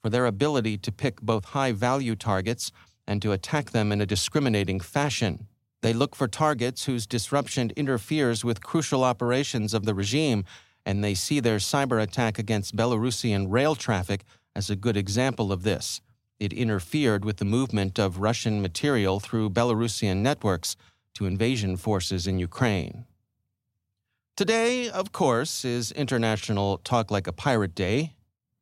their ability to pick both high value targets and to attack them in a discriminating fashion. They look for targets whose disruption interferes with crucial operations of the regime, and they see their cyber attack against Belarusian rail traffic as a good example of this. It interfered with the movement of Russian material through Belarusian networks to invasion forces in Ukraine today of course is international talk like a pirate day